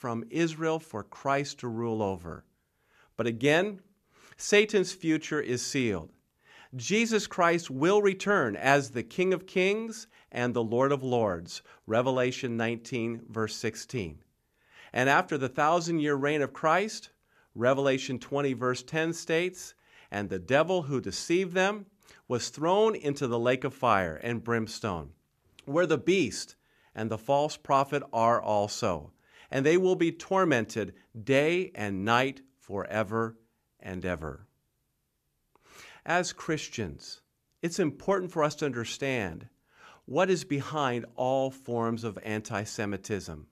Israel for Christ to rule over. But again, Satan's future is sealed. Jesus Christ will return as the King of Kings and the Lord of Lords. Revelation 19, verse 16. And after the thousand year reign of Christ, Revelation 20, verse 10 states, and the devil who deceived them was thrown into the lake of fire and brimstone, where the beast and the false prophet are also, and they will be tormented day and night forever and ever. As Christians, it's important for us to understand what is behind all forms of anti Semitism.